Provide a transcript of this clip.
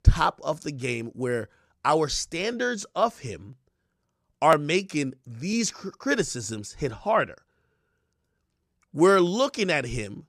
top of the game where our standards of him are making these cr- criticisms hit harder we're looking at him